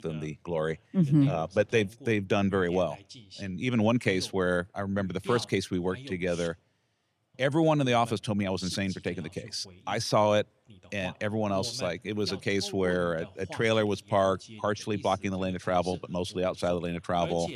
than the glory mm-hmm. uh, but they've, they've done very well and even one case where i remember the first case we worked together everyone in the office told me i was insane for taking the case i saw it and everyone else was like it was a case where a, a trailer was parked partially blocking the lane of travel but mostly outside the lane of travel